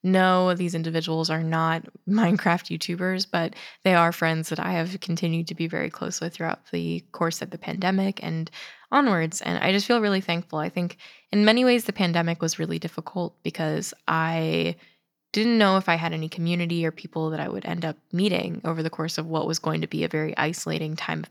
No, these individuals are not Minecraft YouTubers, but they are friends that I have continued to be very close with throughout the course of the pandemic and onwards. And I just feel really thankful. I think in many ways the pandemic was really difficult because I didn't know if i had any community or people that i would end up meeting over the course of what was going to be a very isolating time of